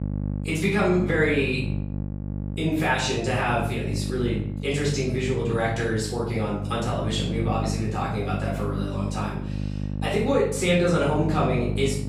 it's become very. In fashion to have you know these really interesting visual directors working on on television, we have obviously been talking about that for a really long time. I think what Sam does on Homecoming is